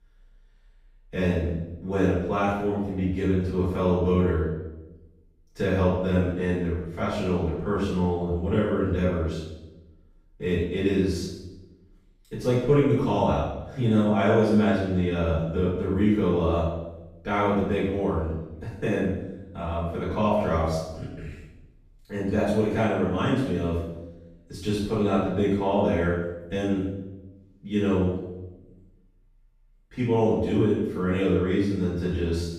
and when a platform can be given to a fellow boater to help them in their professional, their personal, and whatever endeavors, it it is, it's like putting the call out. You know, I always imagine the uh, the the Rico guy with the big horn and uh, for the cough drops, and that's what it kind of reminds me of. It's just putting out the big call there, and you know. People don't do it for any other reason than to just